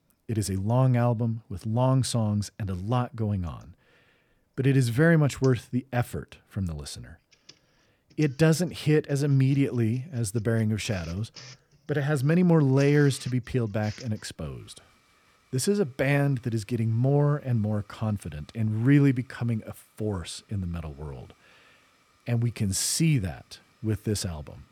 It is a long album with long songs and a lot going on, but it is very much worth the effort from the listener. It doesn't hit as immediately as The Bearing of Shadows, but it has many more layers to be peeled back and exposed. This is a band that is getting more and more confident and really becoming a force in the metal world. And we can see that with this album.